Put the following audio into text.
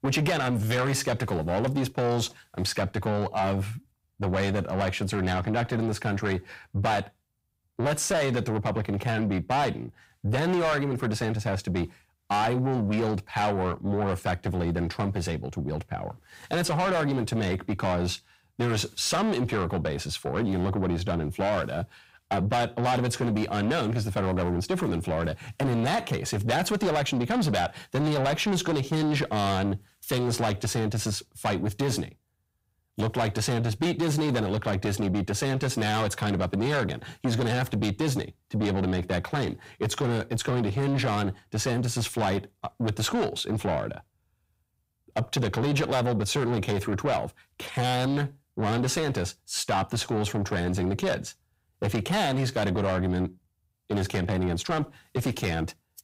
which again, I'm very skeptical of all of these polls, I'm skeptical of the way that elections are now conducted in this country, but let's say that the Republican can beat Biden, then the argument for DeSantis has to be i will wield power more effectively than trump is able to wield power and it's a hard argument to make because there's some empirical basis for it you can look at what he's done in florida uh, but a lot of it's going to be unknown because the federal government's different than florida and in that case if that's what the election becomes about then the election is going to hinge on things like desantis fight with disney Looked like DeSantis beat Disney, then it looked like Disney beat DeSantis. Now it's kind of up in the air again. He's gonna have to beat Disney to be able to make that claim. It's going to to hinge on DeSantis's flight with the schools in Florida. Up to the collegiate level, but certainly K through 12. Can Ron DeSantis stop the schools from transing the kids? If he can, he's got a good argument in his campaign against Trump. If he can't,